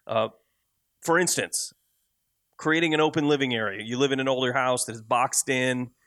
uh, for instance creating an open living area you live in an older house that is boxed in